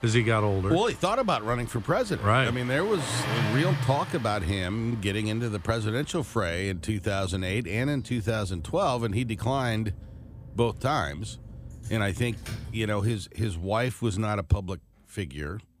as he got older. Well, he thought about running for president. Right. I mean, there was a real talk about him getting into the presidential fray in 2008 and in 2012, and he declined both times and i think you know his his wife was not a public figure